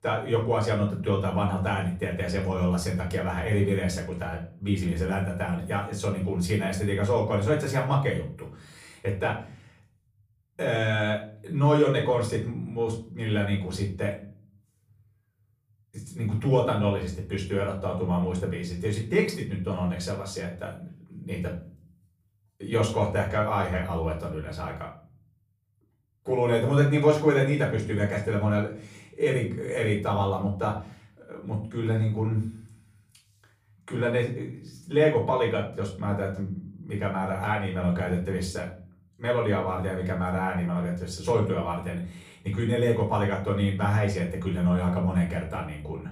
joku asia on otettu joltain vanhalta äänitteeltä ja se voi olla sen takia vähän eri vireessä kuin tämä biisi, se läntätään. Ja se on niin kuin siinä estetiikassa ok, niin se on itse asiassa ihan makea juttu. Että, ö, Noi on ne konstit, millä niin kuin sitten niin kuin tuotannollisesti pystyy erottautumaan muista biiseistä. Ja tekstit nyt on onneksi sellaisia, että niitä jos kohta ehkä aihealueet on yleensä aika kuluneita. Mutta niin vois kuvitella, että niitä pystyy vielä käsitellä monella eri, eri tavalla. Mutta, mutta kyllä, niin kuin, kyllä ne Lego-palikat, jos mä että mikä määrä ääniä meillä on käytettävissä, melodiaa varten ja mikä mä ääniä meillä se sointuja varten, niin kyllä ne Lego-palikat on niin vähäisiä, että kyllä ne on aika monen kertaan niin kuin...